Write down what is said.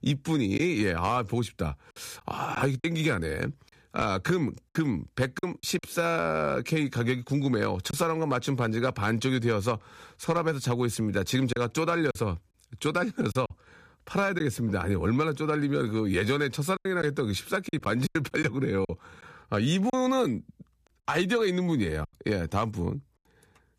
이쁘니. 예. 아, 보고 싶다. 아, 이거 땡기게 하네. 아, 금, 금, 백금 14K 가격이 궁금해요. 첫사랑과 맞춘 반지가 반쪽이 되어서 서랍에서 자고 있습니다. 지금 제가 쪼달려서, 쪼달려서 팔아야 되겠습니다. 아니, 얼마나 쪼달리면 그 예전에 첫사랑이라 했던 그 14K 반지를 팔려고 그래요. 아, 이분은 아이디어가 있는 분이에요. 예, 다음 분.